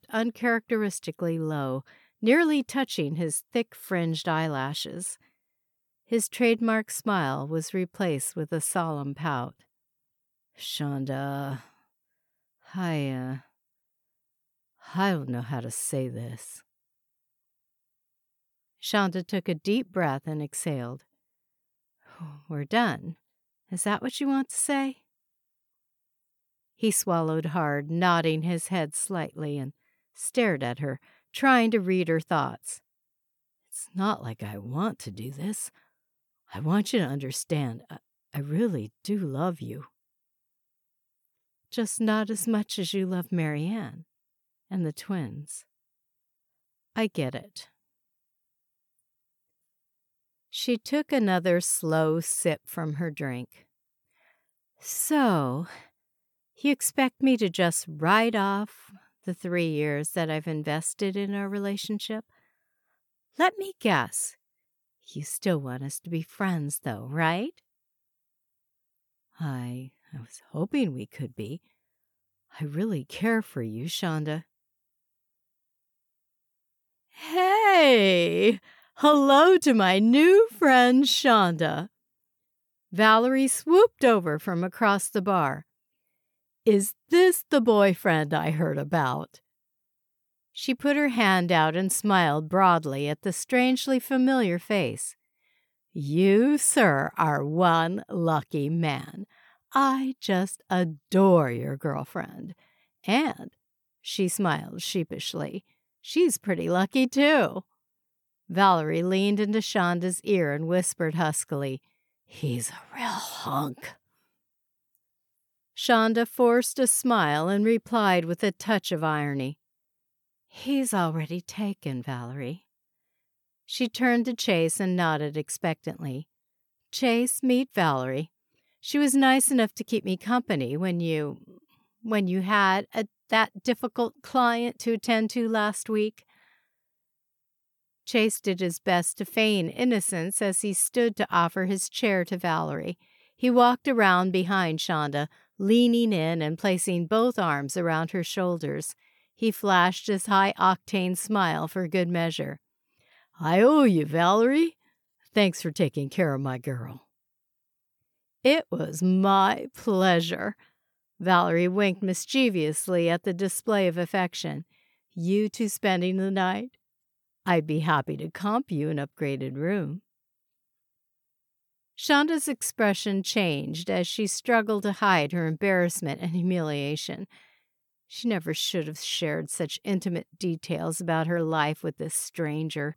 uncharacteristically low, nearly touching his thick fringed eyelashes. His trademark smile was replaced with a solemn pout. Shonda I uh, I don't know how to say this. Shonda took a deep breath and exhaled. We're done. Is that what you want to say? He swallowed hard, nodding his head slightly and stared at her, trying to read her thoughts. It's not like I want to do this. I want you to understand I, I really do love you. Just not as much as you love Marianne and the twins. I get it. She took another slow sip from her drink. So you expect me to just ride off the three years that I've invested in our relationship? Let me guess you still want us to be friends though, right? I. I was hoping we could be. I really care for you, Shonda. Hey! Hello to my new friend, Shonda. Valerie swooped over from across the bar. Is this the boyfriend I heard about? She put her hand out and smiled broadly at the strangely familiar face. You, sir, are one lucky man. I just adore your girlfriend. And she smiled sheepishly. She's pretty lucky too. Valerie leaned into Shonda's ear and whispered huskily, "He's a real hunk." Shonda forced a smile and replied with a touch of irony, "He's already taken, Valerie." She turned to Chase and nodded expectantly. "Chase meet Valerie." She was nice enough to keep me company when you-when you, when you had-that difficult client to attend to last week. Chase did his best to feign innocence as he stood to offer his chair to Valerie. He walked around behind Shonda, leaning in and placing both arms around her shoulders. He flashed his high octane smile for good measure. I owe you, Valerie. Thanks for taking care of my girl. It was my pleasure. Valerie winked mischievously at the display of affection. You two spending the night? I'd be happy to comp you an upgraded room. Shonda's expression changed as she struggled to hide her embarrassment and humiliation. She never should have shared such intimate details about her life with this stranger.